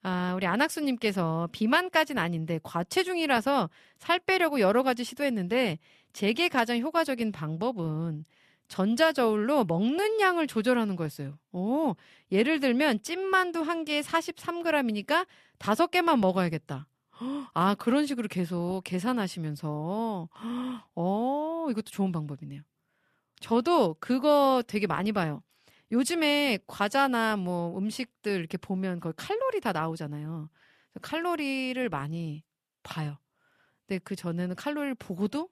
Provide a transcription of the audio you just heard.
아, 우리 안학수 님께서 비만까지는 아닌데 과체중이라서 살 빼려고 여러 가지 시도했는데 제게 가장 효과적인 방법은 전자저울로 먹는 양을 조절하는 거였어요. 어, 예를 들면 찐만두 한개에 43g이니까 5 개만 먹어야겠다. 아, 그런 식으로 계속 계산하시면서 어, 이것도 좋은 방법이네요. 저도 그거 되게 많이 봐요. 요즘에 과자나 뭐 음식들 이렇게 보면 거의 칼로리 다 나오잖아요. 그래서 칼로리를 많이 봐요. 근데 그 전에는 칼로리를 보고도